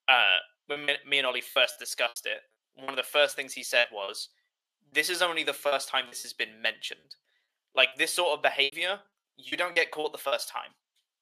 uh, when me-, me and ollie first discussed it one of the first things he said was this is only the first time this has been mentioned. Like this sort of behavior, you don't get caught the first time.